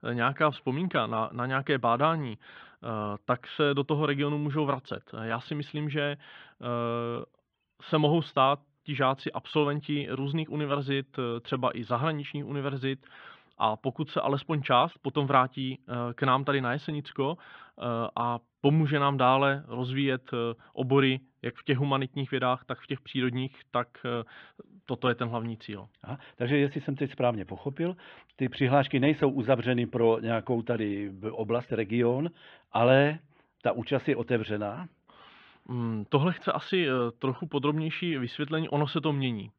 nějaká vzpomínka na, na nějaké bádání, tak se do toho regionu můžou vracet. Já si myslím, že se mohou stát ti žáci absolventi různých univerzit, třeba i zahraničních univerzit, a pokud se alespoň část potom vrátí k nám tady na Jesenicko a pomůže nám dále rozvíjet obory jak v těch humanitních vědách, tak v těch přírodních, tak toto je ten hlavní cíl. A, takže jestli jsem teď správně pochopil, ty přihlášky nejsou uzavřeny pro nějakou tady oblast, region, ale ta účast je otevřená? Tohle chce asi trochu podrobnější vysvětlení. Ono se to mění.